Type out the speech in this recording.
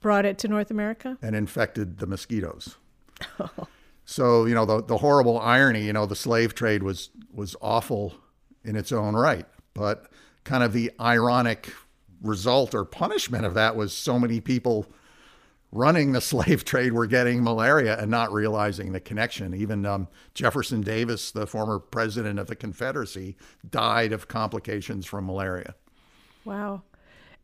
it to North America? And infected the mosquitoes. so, you know, the, the horrible irony, you know, the slave trade was, was awful in its own right. But kind of the ironic result or punishment of that was so many people running the slave trade were getting malaria and not realizing the connection. Even um, Jefferson Davis, the former president of the Confederacy, died of complications from malaria. Wow